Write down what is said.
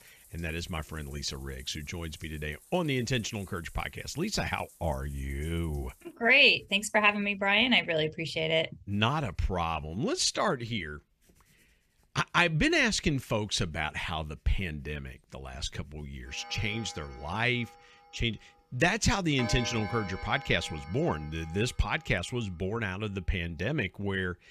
And that is my friend, Lisa Riggs, who joins me today on the Intentional Encourager podcast. Lisa, how are you? I'm great, thanks for having me, Brian. I really appreciate it. Not a problem. Let's start here. I- I've been asking folks about how the pandemic the last couple of years changed their life. Changed... That's how the Intentional Encourager podcast was born. The- this podcast was born out of the pandemic where